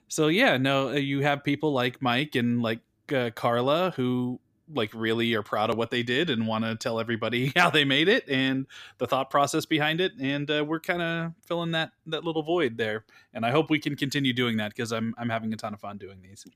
so yeah, no, you have people like Mike and like uh, Carla who like really are proud of what they did and want to tell everybody how they made it and the thought process behind it. And, uh, we're kind of filling that, that little void there. And I hope we can continue doing that because I'm, I'm having a ton of fun doing these.